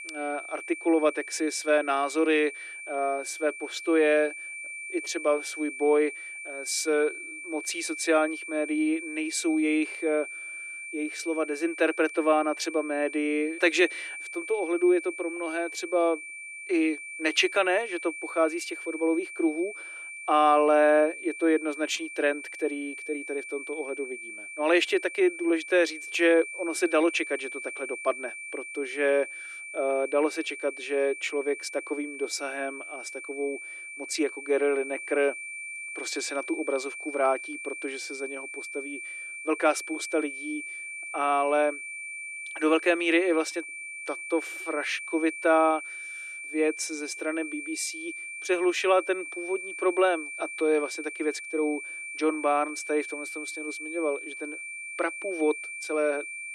artikulovat jaksi své názory, své postoje, i třeba svůj boj s mocí sociálních médií, nejsou jejich, jejich slova dezinterpretována třeba médií. Takže v tomto ohledu je to pro mnohé třeba i nečekané, že to pochází z těch fotbalových kruhů, ale je to jednoznačný trend, který, který tady v tomto ohledu vidíme. No ale ještě je taky důležité říct, že ono se dalo čekat, že to takhle dopadne, protože uh, dalo se čekat, že člověk s takovým dosahem a s takovou mocí jako Gary prostě se na tu obrazovku vrátí, protože se za něho postaví velká spousta lidí, ale do velké míry i vlastně tato fraškovita věc ze strany BBC přehlušila ten původní problém. A to je vlastně taky věc, kterou John Barnes tady v tomhle směru zmiňoval, že ten prapůvod celé